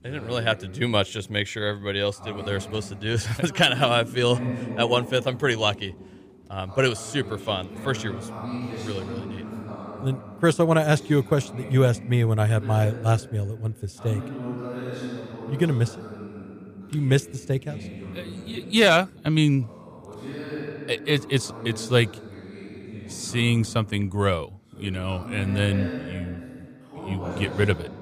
didn't really have to do much just make sure everybody else did what they were supposed to do so that's kind of how i feel at one fifth i'm pretty lucky um, but it was super fun first year was really really neat and then chris i want to ask you a question that you asked me when i had my last meal at one fifth steak you gonna miss it do you miss the steakhouse? Uh, y- yeah i mean it, it's it's like seeing something grow, you know, and then you you get rid of it,